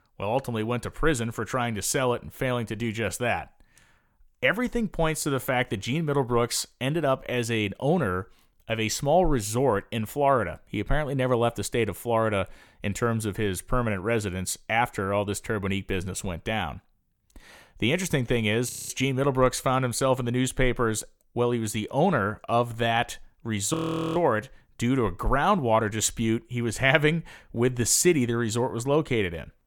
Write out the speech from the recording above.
well ultimately went to prison for trying to sell it and failing to do just that? Everything points to the fact that Gene Middlebrooks ended up as an owner of a small resort in Florida. He apparently never left the state of Florida in terms of his permanent residence after all this turbonique business went down. The interesting thing is Gene Middlebrooks found himself in the newspapers well he was the owner of that resort due to a groundwater dispute he was having with the city the resort was located in.